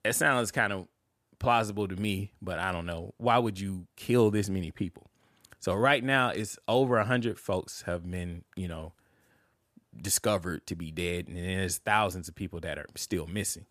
That sounds kind of plausible to me, but I don't know why would you kill this many people? So right now, it's over a hundred folks have been, you know, discovered to be dead, and there's thousands of people that are still missing.